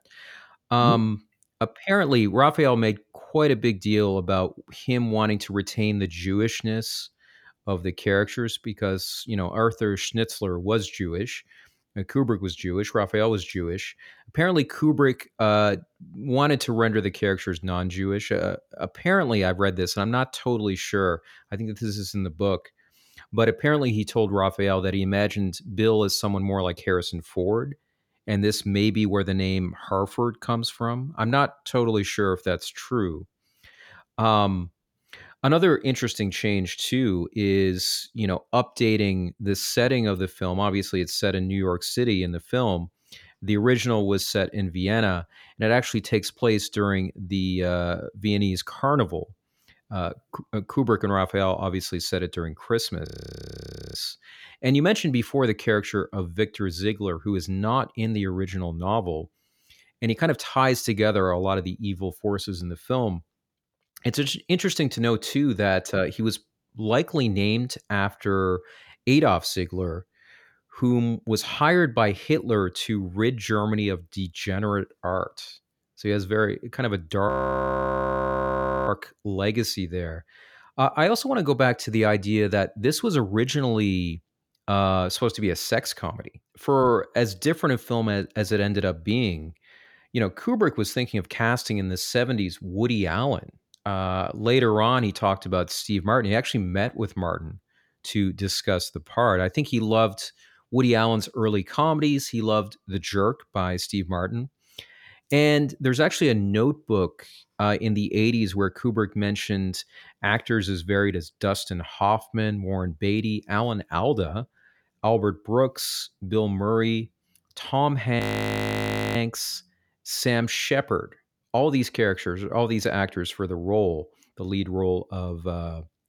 Um, mm-hmm. Apparently, Raphael made quite a big deal about him wanting to retain the Jewishness of the characters because, you know, Arthur Schnitzler was Jewish. Kubrick was Jewish, Raphael was Jewish. Apparently, Kubrick uh, wanted to render the characters non Jewish. Uh, apparently, I've read this and I'm not totally sure. I think that this is in the book, but apparently, he told Raphael that he imagined Bill as someone more like Harrison Ford, and this may be where the name Harford comes from. I'm not totally sure if that's true. Um, Another interesting change too, is you know, updating the setting of the film. Obviously, it's set in New York City in the film. The original was set in Vienna, and it actually takes place during the uh, Viennese carnival. Uh, Kubrick and Raphael obviously set it during Christmas. And you mentioned before the character of Victor Ziegler, who is not in the original novel. and he kind of ties together a lot of the evil forces in the film it's interesting to know, too that uh, he was likely named after adolf ziegler whom was hired by hitler to rid germany of degenerate art so he has very kind of a dark legacy there uh, i also want to go back to the idea that this was originally uh, supposed to be a sex comedy for as different a film as, as it ended up being you know kubrick was thinking of casting in the 70s woody allen uh, later on, he talked about Steve Martin. He actually met with Martin to discuss the part. I think he loved Woody Allen's early comedies. He loved The Jerk by Steve Martin. And there's actually a notebook uh, in the 80s where Kubrick mentioned actors as varied as Dustin Hoffman, Warren Beatty, Alan Alda, Albert Brooks, Bill Murray, Tom Hanks, Sam Shepard. All these characters, all these actors for the role the lead role of uh